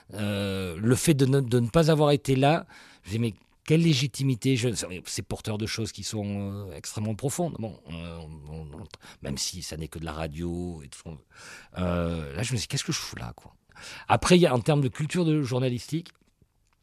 le fait de ne, de ne pas avoir été là, je dis, mais quelle légitimité je c'est, c'est porteur de choses qui sont euh, extrêmement profondes. Bon on, on, on, même si ça n'est que de la radio et tout, euh, là je me dis qu'est-ce que je fous là quoi. Après il en termes de culture de journalistique,